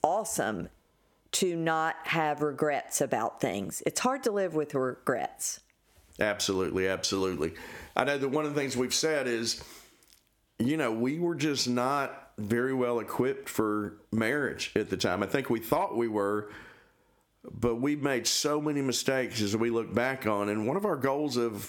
awesome to not have regrets about things. It's hard to live with regrets. Absolutely. Absolutely. I know that one of the things we've said is, you know, we were just not very well equipped for marriage at the time. I think we thought we were but we made so many mistakes as we look back on and one of our goals of